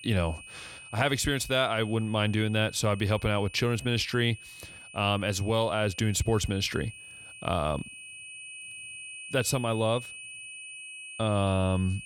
I, you know, I have experience with that. I wouldn't mind doing that. So I'd be helping out with children's ministry um, as well as doing sports ministry. Um, that's something I love. Um,